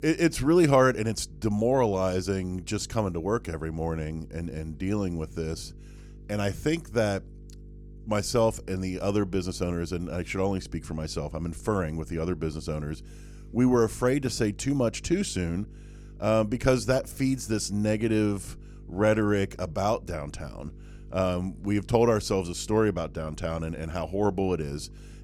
It, it's really hard, and it's demoralizing just coming to work every morning and and dealing with this. And I think that myself and the other business owners, and I should only speak for myself. I'm inferring with the other business owners. We were afraid to say too much too soon uh, because that feeds this negative. Rhetoric about downtown. Um, we have told ourselves a story about downtown and, and how horrible it is,